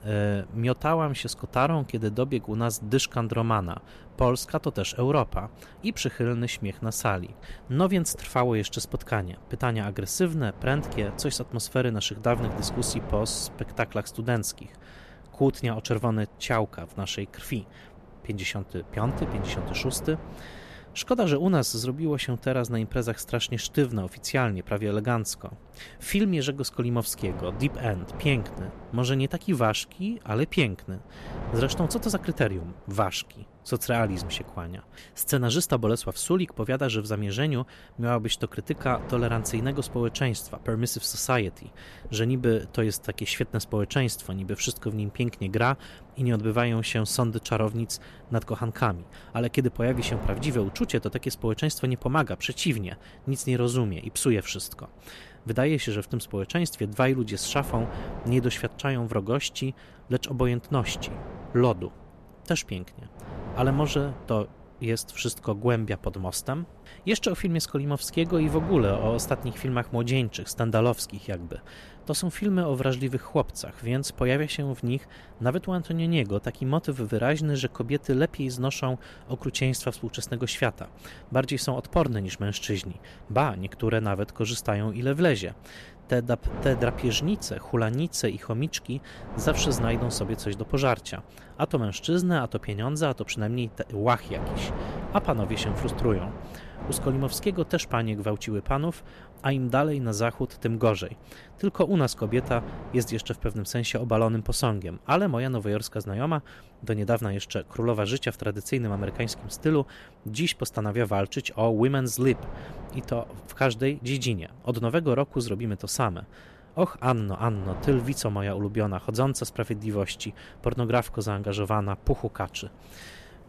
E, miotałam się z Kotarą, kiedy dobiegł u nas dyszkandromana. Polska to też Europa i przychylny śmiech na sali. No więc trwało jeszcze spotkanie. Pytania agresywne, prędkie coś z atmosfery naszych dawnych dyskusji po spektaklach studenckich. Kłótnia o czerwone ciałka w naszej krwi. Pięćdziesiąty piąty, Szkoda, że u nas zrobiło się teraz na imprezach strasznie sztywne oficjalnie, prawie elegancko. Film Jerzego Skolimowskiego, deep end, piękny. Może nie taki ważki, ale piękny. Zresztą co to za kryterium? Ważki. Socrealizm się kłania. Scenarzysta Bolesław Sulik powiada, że w zamierzeniu miała być to krytyka tolerancyjnego społeczeństwa, permissive society, że niby to jest takie świetne społeczeństwo, niby wszystko w nim pięknie gra i nie odbywają się sądy czarownic nad kochankami, ale kiedy pojawi się prawdziwe uczucie, to takie społeczeństwo nie pomaga, przeciwnie, nic nie rozumie i psuje wszystko. Wydaje się, że w tym społeczeństwie dwaj ludzie z szafą nie doświadczają wrogości, lecz obojętności, lodu. Też pięknie ale może to jest wszystko głębia pod mostem? Jeszcze o filmie Skolimowskiego i w ogóle o ostatnich filmach młodzieńczych, standalowskich jakby. To są filmy o wrażliwych chłopcach, więc pojawia się w nich, nawet u niego, taki motyw wyraźny, że kobiety lepiej znoszą okrucieństwa współczesnego świata. Bardziej są odporne niż mężczyźni. Ba, niektóre nawet korzystają ile wlezie. Te, dap, te drapieżnice, hulanice i chomiczki zawsze znajdą sobie coś do pożarcia. A to mężczyznę, a to pieniądze, a to przynajmniej łach jakiś. A panowie się frustrują. U Skolimowskiego też panie gwałciły panów, a im dalej na zachód, tym gorzej. Tylko u nas kobieta jest jeszcze w pewnym sensie obalonym posągiem, ale moja nowojorska znajoma, do niedawna jeszcze królowa życia w tradycyjnym amerykańskim stylu, dziś postanawia walczyć o women's lip. I to w każdej dziedzinie. Od nowego roku zrobimy to same. Och, Anno, Anno, tylwico moja ulubiona, chodząca sprawiedliwości, pornografko zaangażowana, puchu kaczy.